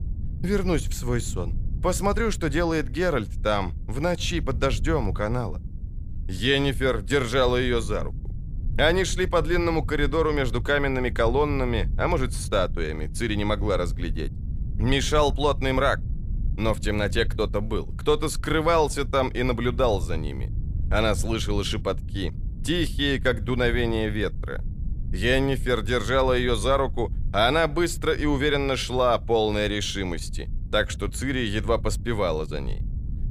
«Вернусь в свой сон. Посмотрю, что делает Геральт там, в ночи под дождем у канала». Енифер держала ее за руку. Они шли по длинному коридору между каменными колоннами, а может, статуями, Цири не могла разглядеть. Мешал плотный мрак. Но в темноте кто-то был. Кто-то скрывался там и наблюдал за ними. Она слышала шепотки, тихие, как дуновение ветра. Йеннифер держала ее за руку, а она быстро и уверенно шла, полной решимости, так что Цири едва поспевала за ней.